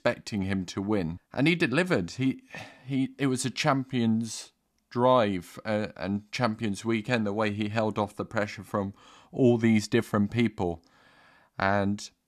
him to win, and he delivered. He, he it was a champion's drive uh, and champion's weekend. The way he held off the pressure from all these different people, and